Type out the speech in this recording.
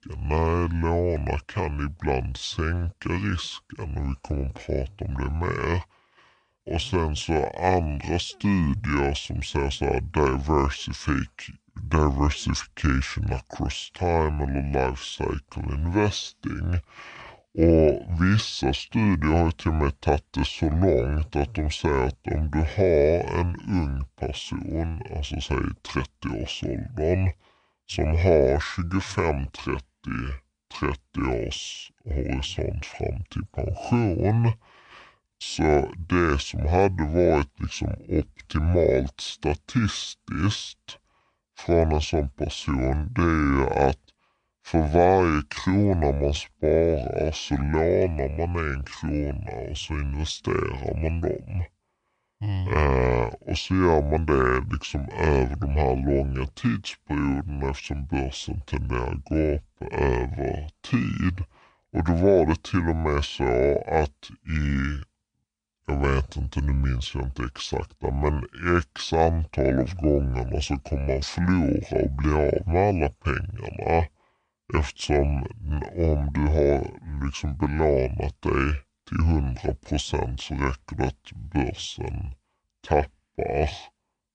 Nej, låna kan ibland sänka risken och vi kommer att prata om det mer. Och sen så andra studier som säger så här diversification across time eller life cycle investing. Och vissa studier har ju till och med tagit det så långt att de säger att om du har en ung person, alltså säg 30-årsåldern, som har 25, 30, 30 års horisont fram till pension. Så det som hade varit liksom optimalt statistiskt från en sån person, det är ju att för varje krona man sparar så lånar man en krona och så investerar man dem. Mm. Och så gör man det liksom över de här långa tidsperioderna eftersom börsen tenderar att gå upp över tid. Och då var det till och med så att i, jag vet inte, nu minns jag inte exakta, men x antal av gångerna så kommer man förlora och bli av med alla pengarna. Eftersom om du har liksom belånat dig till 100 så räcker det att börsen tappar